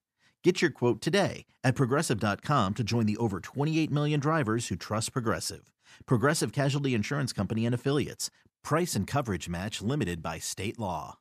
Get your quote today at progressive.com to join the over 28 million drivers who trust Progressive. Progressive Casualty Insurance Company and Affiliates. Price and coverage match limited by state law.